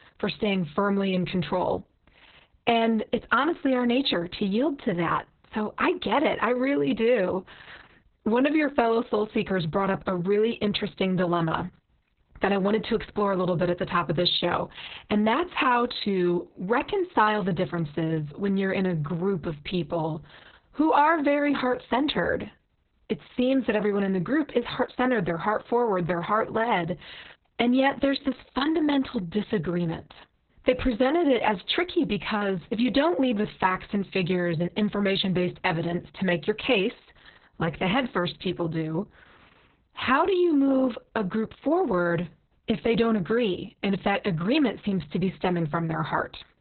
for staying firmly in control. And it's honestly our nature to yield to that. So I get it. I really do. One of your fellow soul seekers brought up a really interesting dilemma. That I wanted to explore a little bit at the top of this show. And that's how to reconcile the differences when you're in a group of people who are very heart-centered. It seems that everyone in the group is heart-centered, they're heart forward, they're heart-led. And yet there's this fundamental disagreement. They presented it as tricky because if you don't lead with facts and figures and information-based evidence to make your case, like the headfirst people do. How do you move a group forward if they don't agree and if that agreement seems to be stemming from their heart?